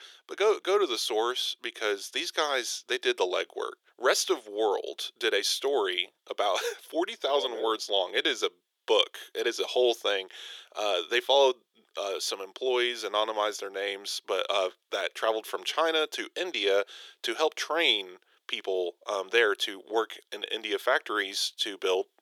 But go go to the source because these guys they did the legwork. Rest of World did a story about forty thousand words long. It is a book. It is a whole thing. Uh, They followed uh, some employees, anonymized their names, but uh, that traveled from China to India to help train people um, there to work in India factories to build